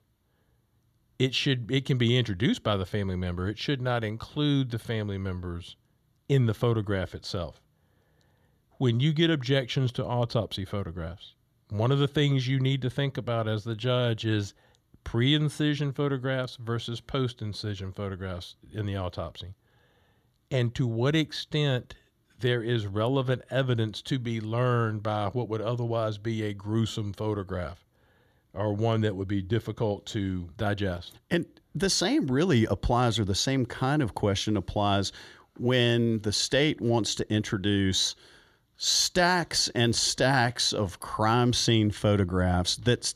It should it can be introduced by the family member it should not include the family members in the photograph itself. When you get objections to autopsy photographs, one of the things you need to think about as the judge is pre-incision photographs versus post-incision photographs in the autopsy and to what extent there is relevant evidence to be learned by what would otherwise be a gruesome photograph or one that would be difficult to digest and the same really applies or the same kind of question applies when the state wants to introduce Stacks and stacks of crime scene photographs that